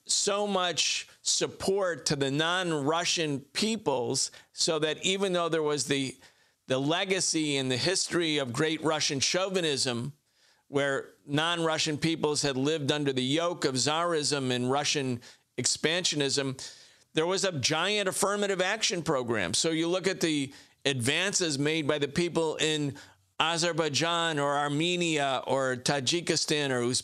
so much support to the non-russian peoples so that even though there was the the legacy in the history of great russian chauvinism where non-russian peoples had lived under the yoke of czarism and russian expansionism there was a giant affirmative action program so you look at the advances made by the people in Azerbaijan or Armenia or Tajikistan or